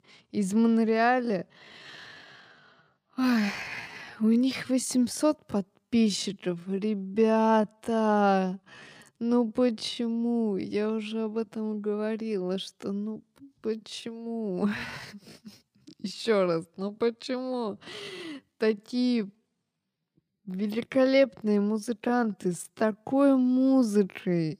из Монреаля. Ой, у них 800 подписчиков, ребята. Ну почему? Я уже об этом говорила, что ну почему? Еще раз, ну почему? Такие великолепные музыканты с такой музыкой